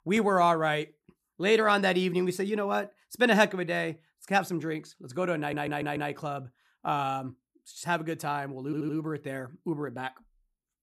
We were all right. Later on that evening, we said, you know what? It's been a heck of a day. Let's have some drinks. Let's go to a nightclub. Um, let's just have a good time. We'll Uber it there. Uber it back.